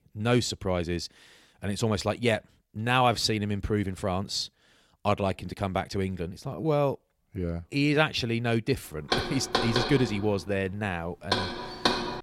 no surprises. and it's almost like, yeah, now i've seen him improve in france. I'd like him to come back to England. It's like, well, yeah, he is actually no different. he's he's as good as he was then now, and